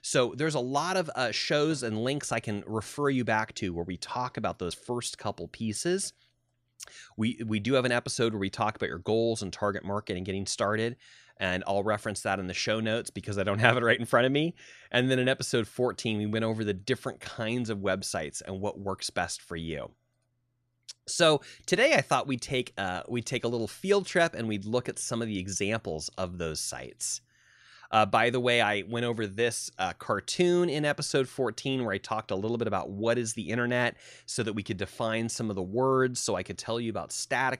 So there's a lot of uh, shows and links I can refer you back to where we talk about those first couple pieces. We we do have an episode where we talk about your goals and target market and getting started, and I'll reference that in the show notes because I don't have it right in front of me. And then in episode 14 we went over the different kinds of websites and what works best for you. So today I thought we take uh, we take a little field trip and we'd look at some of the examples of those sites. Uh, by the way, I went over this uh, cartoon in episode 14 where I talked a little bit about what is the internet so that we could define some of the words so I could tell you about